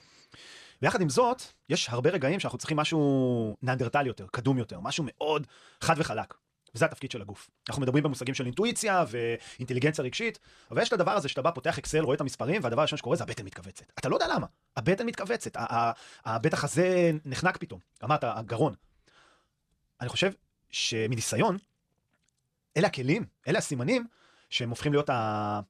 ויחד עם זאת, יש הרבה רגעים שאנחנו צריכים משהו נהנדרטלי יותר, קדום יותר, משהו מאוד חד וחלק. וזה התפקיד של הגוף. אנחנו מדברים במושגים של אינטואיציה ואינטליגנציה רגשית, אבל יש את הדבר הזה שאתה בא, פותח אקסל, רואה את המספרים, והדבר הראשון שקורה זה הבטן מתכווצת. אתה לא יודע למה. הבטן מתכווצת. הבטח הזה ה- נחנק פתאום. אמרת, הגרון. אני חושב... שמניסיון, אלה הכלים, אלה הסימנים שהם הופכים להיות